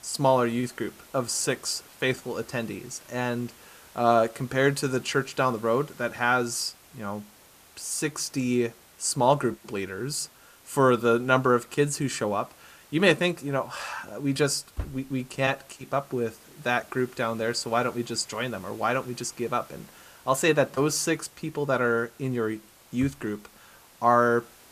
smaller youth group of six faithful attendees and uh, compared to the church down the road that has you know 60 small group leaders for the number of kids who show up you may think you know we just we, we can't keep up with that group down there so why don't we just join them or why don't we just give up and i'll say that those six people that are in your youth group are